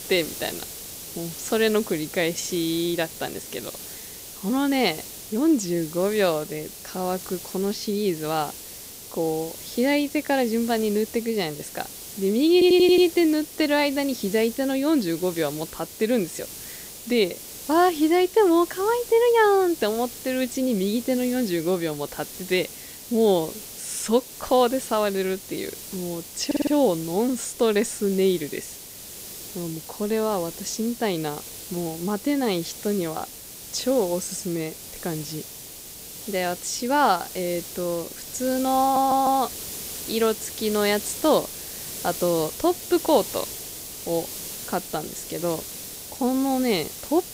て、みたいな。もうそれの繰り返しだったんですけど。このね、45秒で乾くこのシリーズは、こう、左手から順番に塗っていくじゃないですか。で、右手塗ってる間に左手の45秒はもう立ってるんですよ。で、ああ、左手もう乾いてるやんって思ってるうちに右手の45秒も立ってて、もう、速攻で触れるっていう、もう超ノンストレスネイルです。もうこれは私みたいな、もう待てない人には超おすすめって感じ。で、私は、えっ、ー、と、普通の色付きのやつと、あと、トップコートを買ったんですけど、このね、トッ